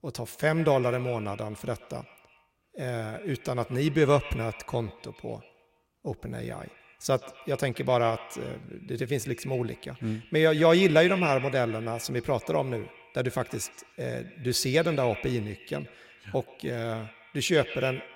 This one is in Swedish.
och ta 5 dollar i månaden för detta. Eh, utan att ni behöver öppna ett konto på OpenAI. Så att jag tänker bara att eh, det, det finns liksom olika. Mm. Men jag, jag gillar ju de här modellerna som vi pratar om nu, där du faktiskt eh, du ser den där API-nyckeln ja. och eh, du köper en